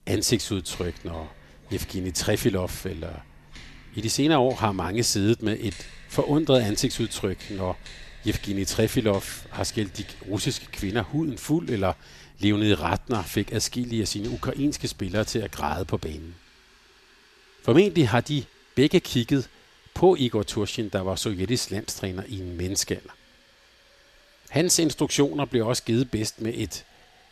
ansigtsudtryk, når Yevgeni Trefilov eller... I de senere år har mange siddet med et forundret ansigtsudtryk, når Yevgeni Trefilov har skældt de russiske kvinder huden fuld, eller Leonid Ratner fik adskillige af sine ukrainske spillere til at græde på banen. Formentlig har de begge kigget på Igor Turshin, der var sovjetisk landstræner i en menneskealder. Hans instruktioner blev også givet bedst med et